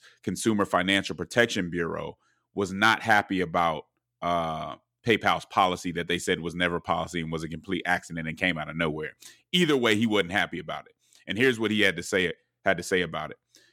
Consumer Financial Protection Bureau, was not happy about uh, PayPal's policy that they said was never policy and was a complete accident and came out of nowhere. Either way, he wasn't happy about it. And here's what he had to say had to say about it.